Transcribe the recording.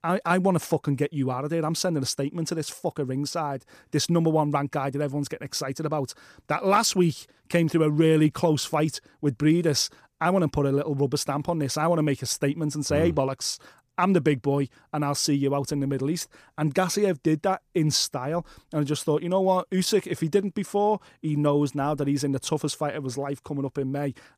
I, I want to fucking get you out of there. I'm sending a statement to this fucker ringside, this number one ranked guy that everyone's getting excited about. That last week came through a really close fight. With Breeders, I want to put a little rubber stamp on this. I want to make a statement and say, mm. hey, bollocks, I'm the big boy and I'll see you out in the Middle East. And Gassiev did that in style. And I just thought, you know what, Usyk, if he didn't before, he knows now that he's in the toughest fight of his life coming up in May.